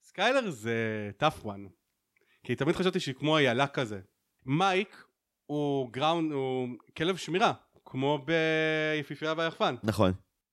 סקיילר זה tough one. כי תמיד חשבתי שהוא כמו היל"ק הזה. מייק... הוא גראון הוא כלב שמירה כמו ביפיפיה ויחפן נכון